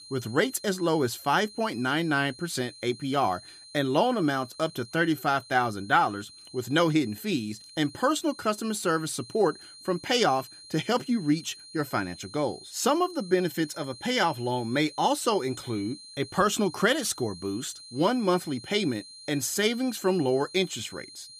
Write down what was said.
With rates as low as 5.99% APR and loan amounts up to $35,000 with no hidden fees, and personal customer service support from Payoff to help you reach your financial goals. Some of the benefits of a Payoff loan may also include a personal credit score boost, one monthly payment, and savings from lower interest rates.